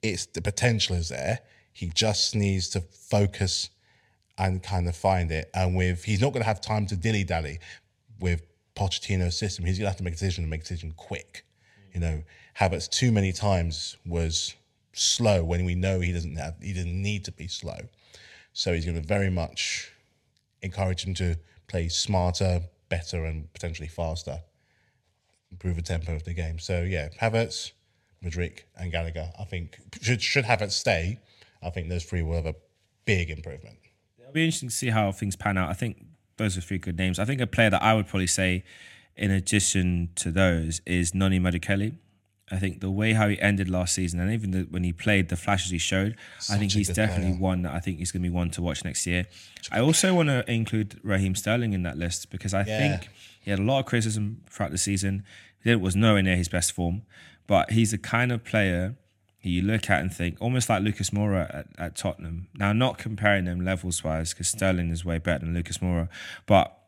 It's the potential is there. He just needs to focus. And kinda of find it and with he's not gonna have time to dilly dally with Pochettino's system, he's gonna to have to make a decision and make a decision quick. Mm. You know, Havertz too many times was slow when we know he doesn't have, he didn't need to be slow. So he's gonna very much encourage him to play smarter, better and potentially faster. Improve the tempo of the game. So yeah, Havertz, Madric and Gallagher, I think should should Havertz stay. I think those three will have a big improvement be interesting to see how things pan out i think those are three good names i think a player that i would probably say in addition to those is Noni modicelli i think the way how he ended last season and even the, when he played the flashes he showed Such i think he's definitely lineup. one that i think he's going to be one to watch next year i also want to include raheem sterling in that list because i yeah. think he had a lot of criticism throughout the season it was nowhere near his best form but he's a kind of player you look at and think almost like Lucas Mora at, at Tottenham. Now, not comparing them levels wise because Sterling is way better than Lucas Mora, but